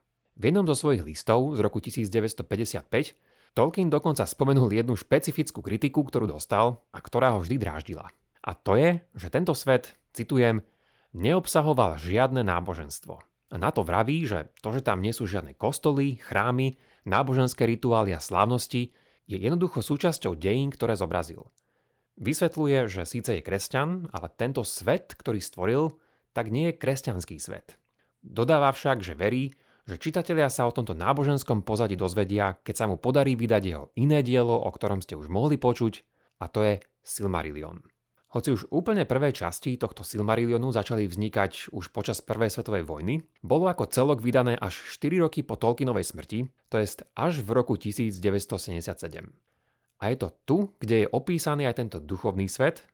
V jednom zo svojich listov z roku 1955 Tolkien dokonca spomenul jednu špecifickú kritiku, ktorú dostal a ktorá ho vždy dráždila. A to je, že tento svet, citujem, neobsahoval žiadne náboženstvo. A na to vraví, že to, že tam nie sú žiadne kostoly, chrámy, náboženské rituály a slávnosti, je jednoducho súčasťou dejín, ktoré zobrazil. Vysvetľuje, že síce je kresťan, ale tento svet, ktorý stvoril, tak nie je kresťanský svet. Dodáva však, že verí, že čitatelia sa o tomto náboženskom pozadí dozvedia, keď sa mu podarí vydať jeho iné dielo, o ktorom ste už mohli počuť, a to je Silmarillion. Hoci už úplne prvé časti tohto Silmarillionu začali vznikať už počas prvej svetovej vojny, bolo ako celok vydané až 4 roky po Tolkienovej smrti, to jest až v roku 1977. A je to tu, kde je opísaný aj tento duchovný svet,